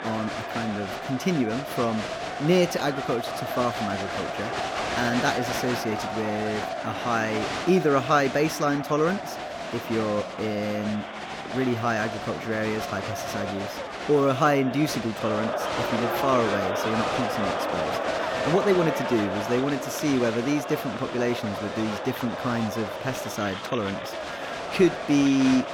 on a kind of continuum from near to agriculture to far from agriculture and that is associated with a high either a high baseline tolerance if you're in Really high agriculture areas, high pesticide use, or a high inducible tolerance if you live far away so you're not constantly exposed. And what they wanted to do was they wanted to see whether these different populations with these different kinds of pesticide tolerance could be